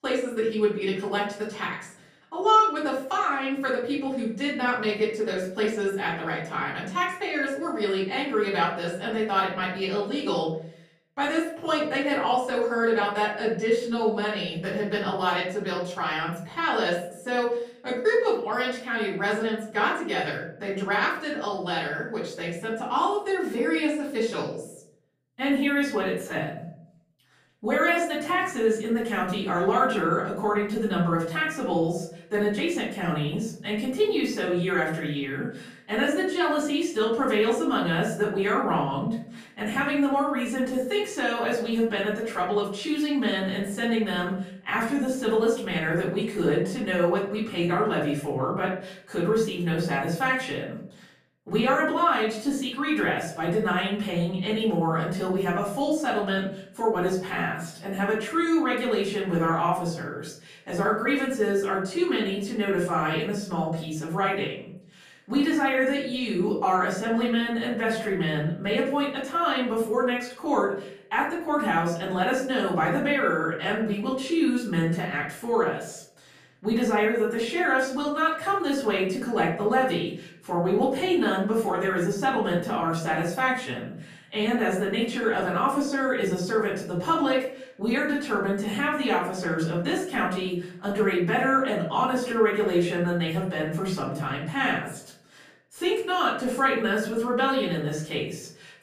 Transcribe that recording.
that he would be to collect the tax, along with a fine for the people who did not make it to those places at the right time. And taxpayers were really angry about this and they thought it might be illegal. By this point, they had also heard about that additional money that had been allotted to build Tryon's Palace. So a group of Orange County residents got together. They drafted a letter, which they sent to all of their various officials. And here is what it said. Whereas the taxes in the county are larger, according to the number of taxables, than adjacent counties, and continue so year after year, and as the jealousy still prevails among us that we are wronged, and having the more reason to think so as we have been at the trouble of choosing men and sending them after the civilest manner that we could to know what we paid our levy for, but could receive no satisfaction. We are obliged to seek redress by denying paying any more until we have a full settlement for what is past and have a true regulation with our officers, as our grievances are too many to notify in a small piece of writing. We desire that you, our assemblymen and vestrymen, may appoint a time before next court at the courthouse and let us know by the bearer, and we will choose men to act for us. We desire that the sheriffs will not come this way to collect the levy, for we will pay none before there is a settlement to our satisfaction. And as the nature of an officer is a servant to the public, we are determined to have the officers of this county under a better and honester regulation than they have been for some time past. Think not to frighten us with rebellion in this case.